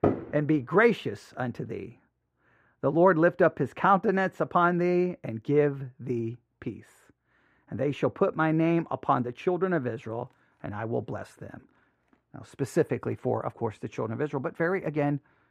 and be gracious unto thee. The Lord lift up his countenance upon thee and give thee peace. And they shall put my name upon the children of Israel and I will bless them. Now, specifically for, of course, the children of Israel, but very, again,